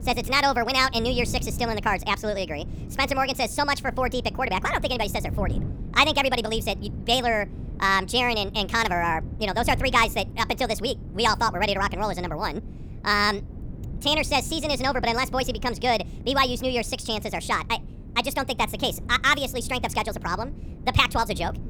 says it's not over. Went out, and New Year's six is still in the cards. Absolutely agree. Spencer Morgan says so much for four deep at quarterback. Well, I don't think anybody says they're four deep. I think everybody believes that you, Baylor, um, Jaron and and Conover are you know those are three guys that up until this week we all thought were ready to rock and roll as a number one. Um, Tanner says season isn't over, but unless Boise becomes good, BYU's new Year's six chances are shot. I I just don't think that's the case. I, obviously, strength of schedule is a problem. The Pac 12s a joke,